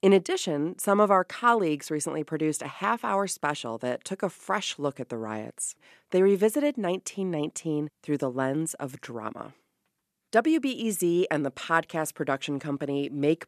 In addition, some of our colleagues recently produced a half hour special that took a fresh look at the riots. They revisited 1919 through the lens of drama. WBEZ and the podcast production company Make